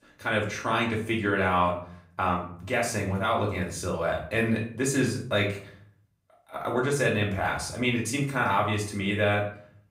kind of trying to figure it out um guessing without looking at the silhouette. And this is like we're just at an impasse. I mean, it seems kind of obvious to me that